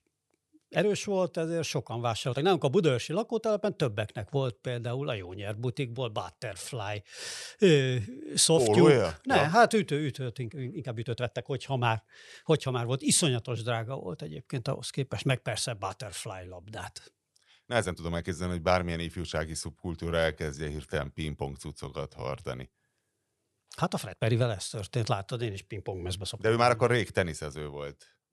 Erős volt, ezért sokan vásároltak. Nem, a budaörsi lakótelepen többeknek volt például a Jónyer butikból Butterfly softyúk. Ne, ja. hát ütő, ütőt inkább ütőt vettek, hogyha már, hogyha már volt. Iszonyatos drága volt egyébként ahhoz képest, meg persze Butterfly labdát. Nehezen tudom elképzelni, hogy bármilyen ifjúsági szubkultúra elkezdje hirtelen pingpong cuccokat hardani. Hát a Fred Perryvel ez történt, láttad, én is pingpong mezbe hmm. szoktam. De ő már történt. akkor rég teniszező volt.